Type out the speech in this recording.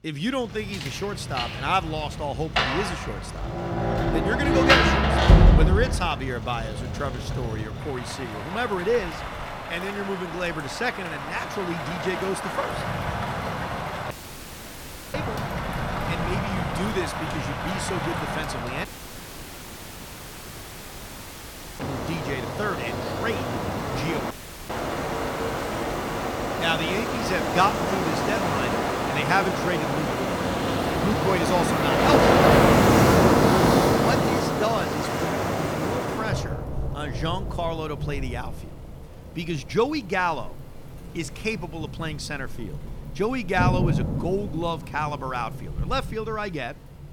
If you don't think he's a shortstop, and I've lost all hope that he is a shortstop, then you're going to go get a shortstop, whether it's Javier Baez or Trevor Story or Corey Seager, whomever it is, and then you're moving Glaber to second, and then naturally DJ goes to first. Now, table. And maybe you'd do this because you'd be so good defensively anyway, second, and move DJ to third, and trade Gio Urshela. Now, the Yankees have gotten through this deadline, and they haven't traded Luke Voigt. Luke Voigt is also not healthy. But what this does is put even more pressure on Giancarlo to play the outfield because Joey Gallo is capable of playing center field. Joey Gallo is a gold glove caliber outfielder. Left fielder I get.